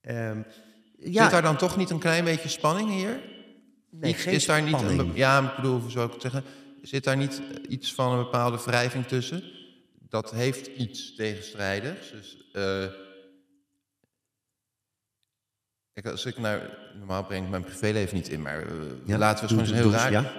Zit daar ja, dan toch niet een klein beetje spanning hier? Nee, iets, geen is spanning. daar niet, ja, maar ik bedoel, hoe zou ik het zeggen? Zit daar niet iets van een bepaalde wrijving tussen? Dat heeft iets tegenstrijdig. Dus uh, Kijk, als ik nou, normaal breng ik mijn privéleven niet in, maar uh, ja, laten we het heel raar.